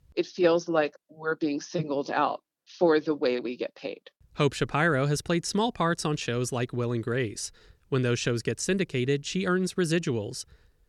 It feels like we're being singled out for the way we get paid. hope shapiro has played small parts on shows like will and grace when those shows get syndicated she earns residuals